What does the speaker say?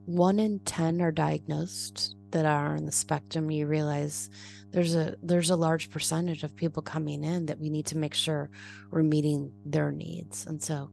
one in 10 are diagnosed that are in the spectrum, you realize there's a there's a large percentage of people coming in that we need to make sure we're meeting their needs. And so